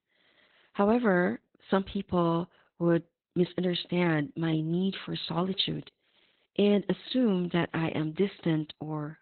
However, some people would misunderstand my need for solitude and assume that I am distant or